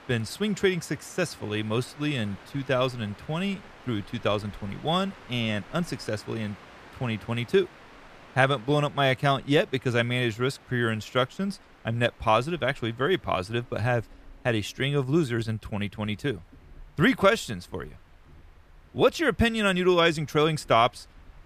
been swing trading successfully, mostly in 2020 through 2021 and unsuccessfully in 2022. Haven't blown up my account yet because I manage risk per your instructions. I'm net positive, actually very positive, but have had a string of losers in 2022. Three questions for you What's your opinion on utilizing trailing stops